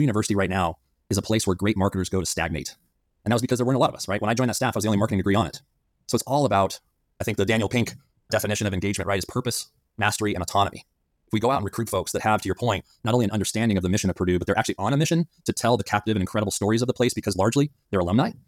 University right now is a place where great marketers go to stagnate. And that was because there weren't a lot of us, right? When I joined that staff, I was the only marketing degree on it. So it's all about, I think, the Daniel Pink definition of engagement, right, is purpose, mastery, and autonomy. If we go out and recruit folks that have, to your point, not only an understanding of the mission of Purdue, but they're actually on a mission. To tell the captive and incredible stories of the place, because largely they're alumni,